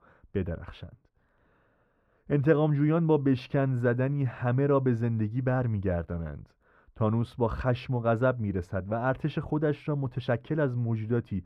بدرخشند. انتقامجویان با بشکن زدنی همه را به زندگی بر می تانوس با خشم و غذب می رسد و ارتش خودش را متشکل از موجوداتی